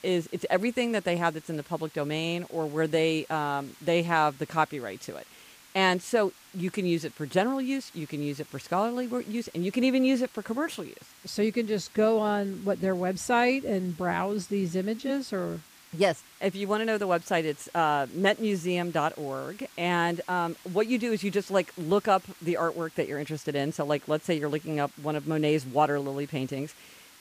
is it's everything that they have that's in the public domain or where they um they have the copyright to it and so you can use it for general use you can use it for scholarly use and you can even use it for commercial use so you can just go on what their website and browse these images or Yes. If you want to know the website, it's uh, metmuseum.org. And um, what you do is you just like look up the artwork that you're interested in. So, like, let's say you're looking up one of Monet's water lily paintings